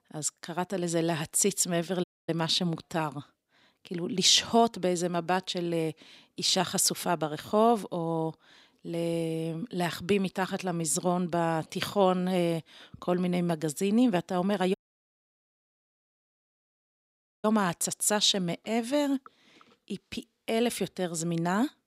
אז קראת לזה להציץ מעבר למה שמותר. כאילו, לשהות באיזה מבט של אישה חשופה ברחוב, או... להחביא מתחת למזרון בתיכון כל מיני מגזינים, ואתה אומר, היום ההצצה שמעבר היא פי אלף יותר זמינה,